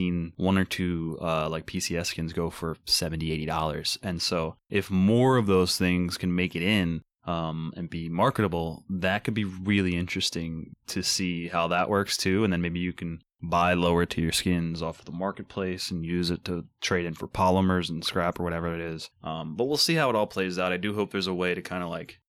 one or two uh, like pcs skins go for 70 80 dollars and so if more of those things can make it in um, and be marketable, that could be really interesting to see how that works too. And then maybe you can buy lower tier skins off of the marketplace and use it to trade in for polymers and scrap or whatever it is. Um, but we'll see how it all plays out. I do hope there's a way to kind of like